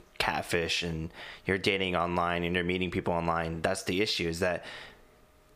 catfish and you're dating online and you're meeting people online, that's the issue is that